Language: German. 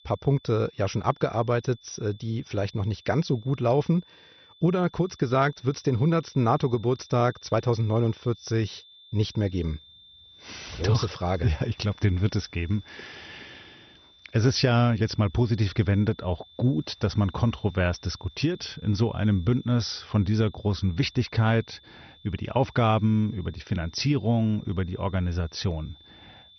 paar Punkte ja schon abgearbeitet, die vielleicht noch nicht ganz so gut laufen. Oder kurz gesagt, wird es den 100. NATO-Geburtstag 2049 nicht mehr geben? Große Doch. Frage. Ja, ich glaube, den wird es geben. Es ist ja jetzt mal positiv gewendet, auch gut, dass man kontrovers diskutiert in so einem Bündnis von dieser großen Wichtigkeit über die Aufgaben, über die Finanzierung, über die Organisation.